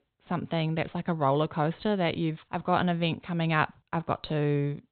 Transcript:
something that's like a roller coaster that you've, I've got an event coming up, I've got to